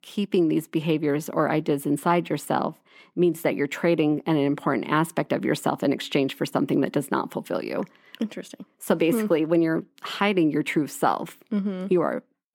keeping these behaviors or ideas inside yourself means that you're trading an important aspect of yourself in exchange for something that does not fulfill you. Interesting. So basically, mm-hmm. when you're hiding your true self, mm-hmm. you are